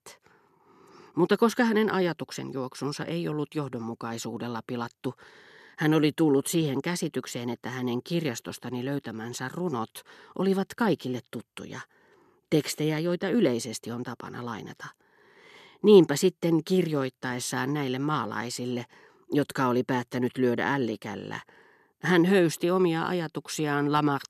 Mutta koska hänen ajatuksen juoksunsa ei ollut johdonmukaisuudella pilattu, hän oli tullut siihen käsitykseen, että hänen kirjastostani löytämänsä runot olivat kaikille tuttuja. Tekstejä, joita yleisesti on tapana lainata. Niinpä sitten kirjoittaessaan näille maalaisille, jotka oli päättänyt lyödä ällikällä, hän höysti omia ajatuksiaan